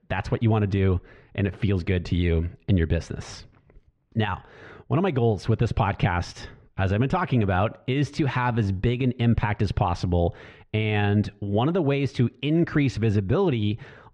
that's what you want to do and it feels good to you in your business. Now, one of my goals with this podcast, as I've been talking about, is to have as big an impact as possible. And one of the ways to increase visibility.